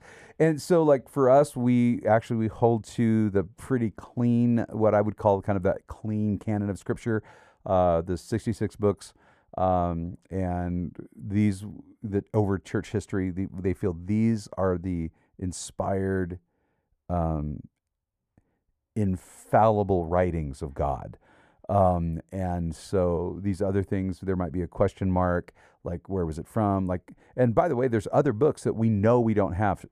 And so like for us, we actually we hold to the pretty clean, what I would call kind of that clean canon of Scripture, uh, the 66 books, um, and these that over church history they, they feel these are the inspired um infallible writings of god um and so these other things there might be a question mark like where was it from like and by the way there's other books that we know we don't have